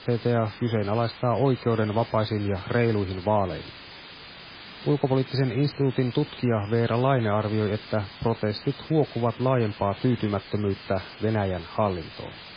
ja kyseenalaistaa oikeuden vapaisiin ja reiluihin vaaleihin. Ulkopoliittisen instituutin tutkija Veera Laine arvioi, että protestit huokuvat laajempaa tyytymättömyyttä Venäjän hallintoon.